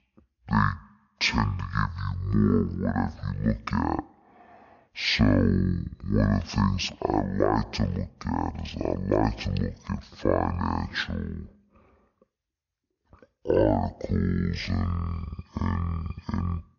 they tend to give you more of whatever you look at. So, one of the things I like to look at is I like to look at financial articles and, and, and